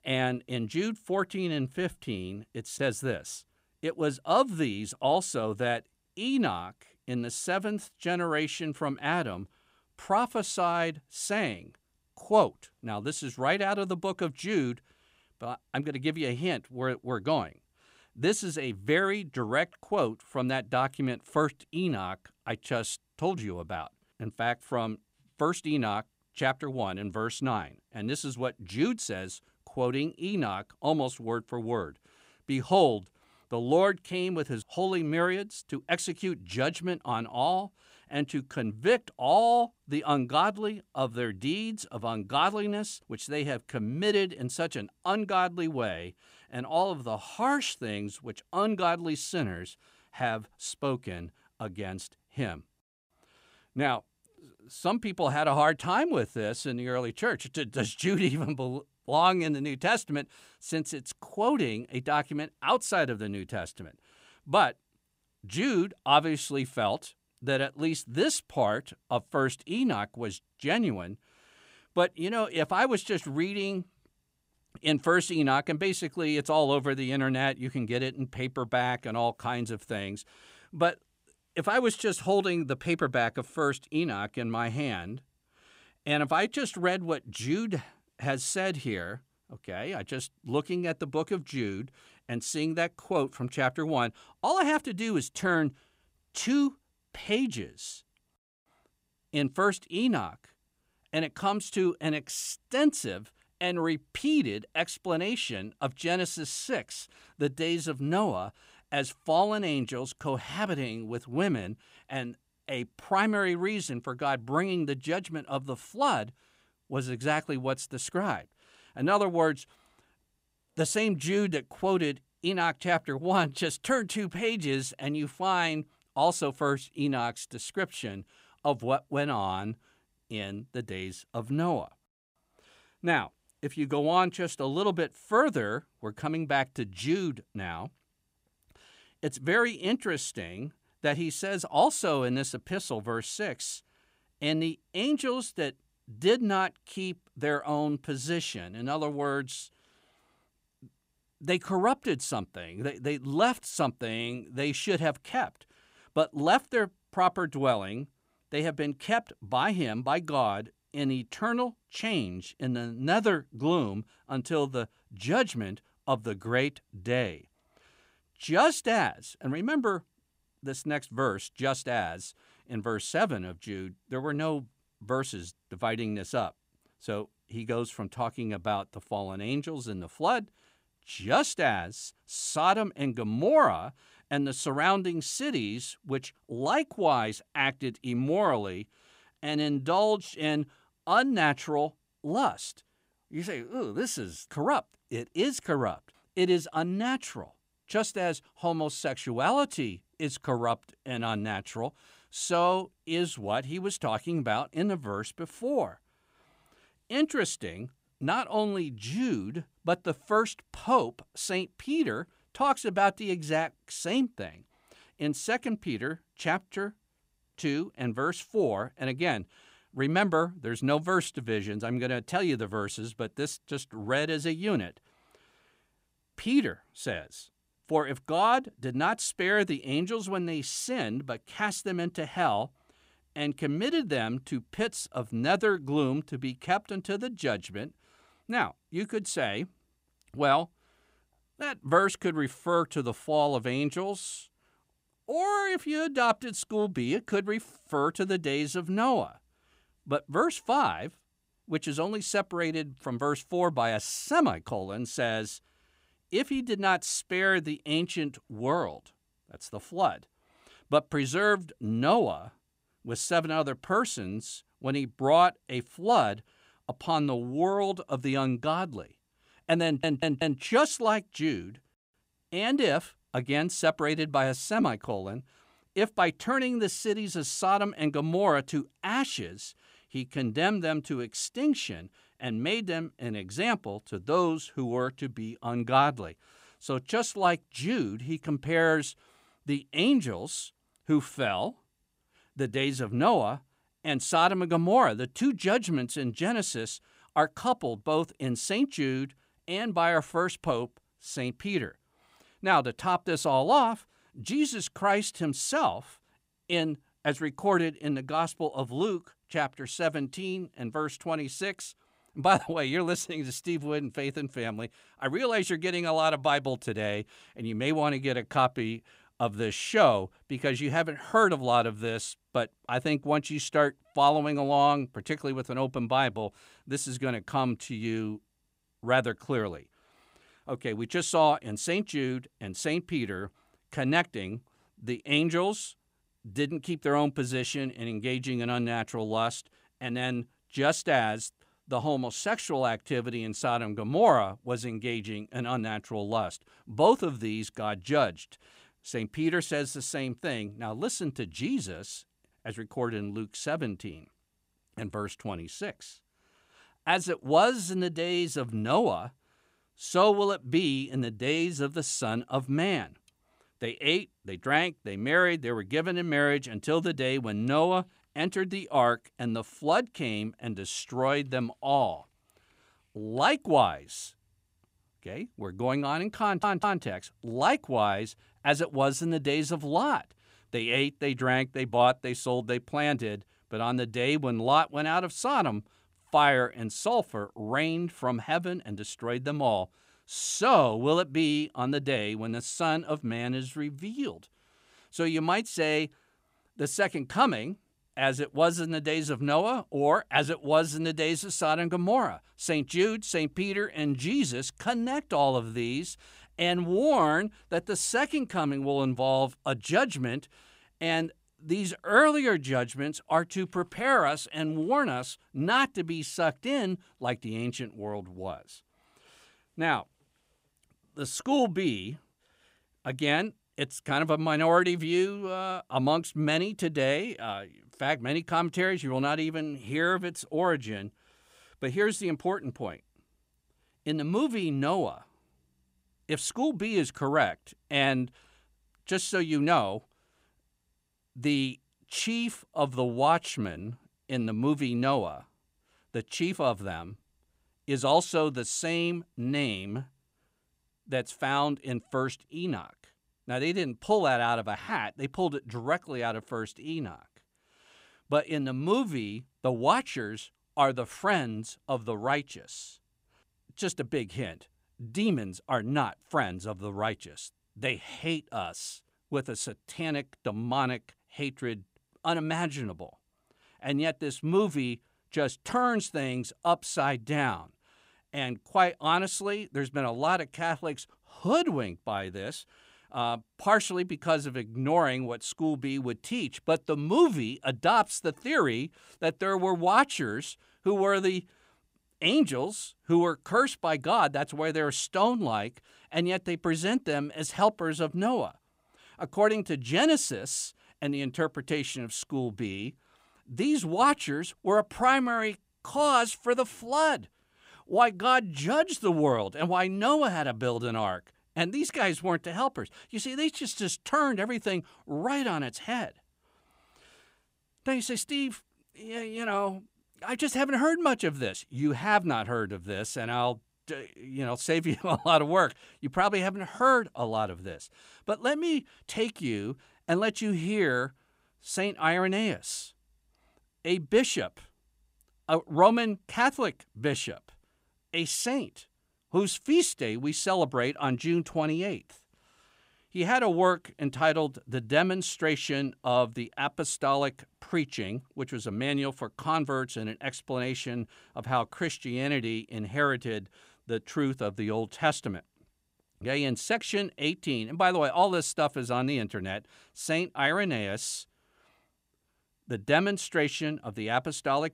and in jude 14 and 15 it says this it was of these also that enoch in the seventh generation from adam prophesied saying quote now this is right out of the book of jude but i'm going to give you a hint where we're going this is a very direct quote from that document first enoch i just told you about in fact from first enoch chapter 1 and verse 9 and this is what jude says Quoting Enoch almost word for word Behold, the Lord came with his holy myriads to execute judgment on all and to convict all the ungodly of their deeds of ungodliness, which they have committed in such an ungodly way, and all of the harsh things which ungodly sinners have spoken against him. Now, some people had a hard time with this in the early church. D- does Jude even believe? long in the new testament since it's quoting a document outside of the new testament but jude obviously felt that at least this part of first enoch was genuine but you know if i was just reading in first enoch and basically it's all over the internet you can get it in paperback and all kinds of things but if i was just holding the paperback of first enoch in my hand and if i just read what jude has said here, okay, I just looking at the book of Jude and seeing that quote from chapter one, all I have to do is turn two pages in 1st Enoch, and it comes to an extensive and repeated explanation of Genesis 6, the days of Noah, as fallen angels cohabiting with women, and a primary reason for God bringing the judgment of the flood was exactly what's described. In other words, the same Jude that quoted Enoch chapter 1 just turn two pages and you find also first Enoch's description of what went on in the days of Noah. Now, if you go on just a little bit further, we're coming back to Jude now. It's very interesting that he says also in this epistle verse 6, "And the angels that did not keep their own position. In other words, they corrupted something. They, they left something they should have kept, but left their proper dwelling. They have been kept by him, by God, in eternal change, in another gloom, until the judgment of the great day. Just as, and remember this next verse, just as, in verse 7 of Jude, there were no Verses dividing this up. So he goes from talking about the fallen angels in the flood, just as Sodom and Gomorrah and the surrounding cities, which likewise acted immorally and indulged in unnatural lust. You say, oh, this is corrupt. It is corrupt, it is unnatural. Just as homosexuality is corrupt and unnatural so is what he was talking about in the verse before interesting not only jude but the first pope st peter talks about the exact same thing in 2 peter chapter 2 and verse 4 and again remember there's no verse divisions i'm going to tell you the verses but this just read as a unit peter says. For if God did not spare the angels when they sinned, but cast them into hell and committed them to pits of nether gloom to be kept unto the judgment. Now, you could say, well, that verse could refer to the fall of angels, or if you adopted school B, it could refer to the days of Noah. But verse 5, which is only separated from verse 4 by a semicolon, says, if he did not spare the ancient world, that's the flood, but preserved Noah with seven other persons when he brought a flood upon the world of the ungodly, and then just like Jude, and if, again separated by a semicolon, if by turning the cities of Sodom and Gomorrah to ashes, he condemned them to extinction and made them an example to those who were to be ungodly. So, just like Jude, he compares the angels who fell, the days of Noah, and Sodom and Gomorrah. The two judgments in Genesis are coupled both in St. Jude and by our first pope, St. Peter. Now, to top this all off, Jesus Christ himself, in, as recorded in the Gospel of Luke, chapter 17 and verse 26, by the way you're listening to steve wood and faith and family i realize you're getting a lot of bible today and you may want to get a copy of this show because you haven't heard of a lot of this but i think once you start following along particularly with an open bible this is going to come to you rather clearly okay we just saw in st jude and st peter connecting the angels didn't keep their own position in engaging in unnatural lust and then just as the homosexual activity in sodom and gomorrah was engaging an unnatural lust both of these god judged st peter says the same thing now listen to jesus as recorded in luke seventeen and verse twenty six as it was in the days of noah so will it be in the days of the son of man. they ate they drank they married they were given in marriage until the day when noah. Entered the ark and the flood came and destroyed them all. Likewise, okay, we're going on in context. Likewise, as it was in the days of Lot, they ate, they drank, they bought, they sold, they planted. But on the day when Lot went out of Sodom, fire and sulfur rained from heaven and destroyed them all. So will it be on the day when the Son of Man is revealed. So you might say the second coming. As it was in the days of Noah, or as it was in the days of Sodom and Gomorrah. St. Jude, St. Peter, and Jesus connect all of these and warn that the second coming will involve a judgment, and these earlier judgments are to prepare us and warn us not to be sucked in like the ancient world was. Now, the school B, again, it's kind of a minority view uh, amongst many today uh, in fact many commentaries you will not even hear of its origin but here's the important point in the movie noah if school b is correct and just so you know the chief of the watchmen in the movie noah the chief of them is also the same name that's found in first enoch now, they didn't pull that out of a hat. They pulled it directly out of 1st Enoch. But in the movie, the watchers are the friends of the righteous. Just a big hint demons are not friends of the righteous. They hate us with a satanic, demonic hatred unimaginable. And yet, this movie just turns things upside down. And quite honestly, there's been a lot of Catholics hoodwinked by this. Uh, partially because of ignoring what School B would teach, but the movie adopts the theory that there were watchers who were the angels who were cursed by God. That's why they're stone like, and yet they present them as helpers of Noah. According to Genesis and the interpretation of School B, these watchers were a primary cause for the flood, why God judged the world, and why Noah had to build an ark and these guys weren't the helpers you see they just, just turned everything right on its head now you say steve you know i just haven't heard much of this you have not heard of this and i'll you know save you a lot of work you probably haven't heard a lot of this but let me take you and let you hear st irenaeus a bishop a roman catholic bishop a saint Whose feast day we celebrate on June 28th. He had a work entitled The Demonstration of the Apostolic Preaching, which was a manual for converts and an explanation of how Christianity inherited the truth of the Old Testament. Okay, in section 18, and by the way, all this stuff is on the internet, St. Irenaeus, The Demonstration of the